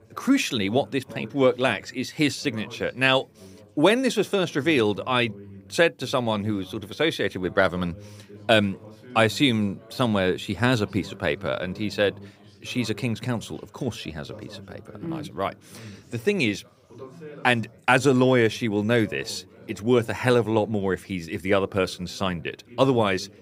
Crucially, what this paperwork lacks is his signature. Now, when this was first revealed, I said to someone who was sort of associated with Braverman, um, I assume somewhere she has a piece of paper. And he said, She's a king's counsel. Of course she has a piece of paper. And mm-hmm. I said, Right. The thing is, and as a lawyer, she will know this. It's worth a hell of a lot more if he's if the other person signed it. Otherwise,